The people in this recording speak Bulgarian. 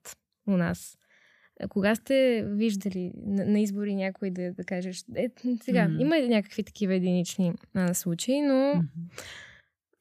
у нас. Кога сте виждали на, на избори някой да, да кажеш: е, Сега, mm-hmm. има е някакви такива единични случаи, но. Mm-hmm.